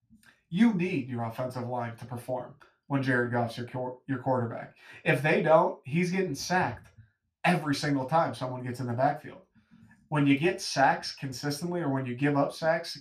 You need your offensive line to perform when Jared Goff's your, your quarterback. If they don't, he's getting sacked every single time someone gets in the backfield. When you get sacks consistently or when you give up sacks